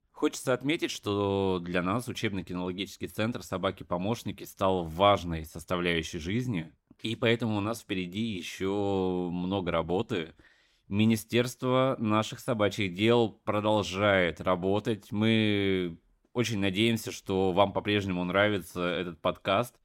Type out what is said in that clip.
хочется отметить, что для нас, учебно-кинологический центр Собаки-Помощники, стал важной составляющей жизни. И поэтому у нас впереди еще много работы. Министерство наших собачьих дел продолжает работать. Мы очень надеемся, что вам по-прежнему нравится этот подкаст.